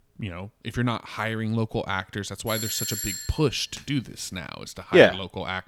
you know, if you're not hiring local actors, that's why there's such a big push to do this now is to hire yeah. local